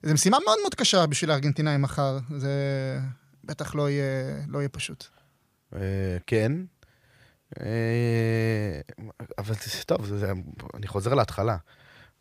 זו משימה מאוד מאוד קשה בשביל הארגנטינאי מחר. זה בטח לא יהיה פשוט. כן. אבל טוב, אני חוזר להתחלה.